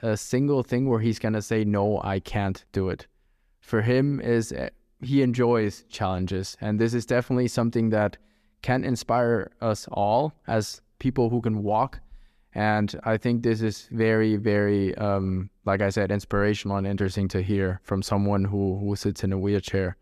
a single thing where he's gonna say no. I can't do it. For him is he enjoys challenges and this is definitely something that can inspire us all as people who can walk and i think this is very very um, like i said inspirational and interesting to hear from someone who, who sits in a wheelchair